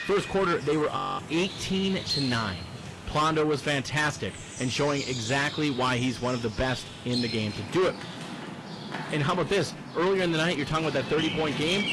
First quarter, they were 18 to 9. Plondo was fantastic and showing exactly why he's one of the best in the game to do it. And how about this? Earlier in the night, you're talking about that 30 point game.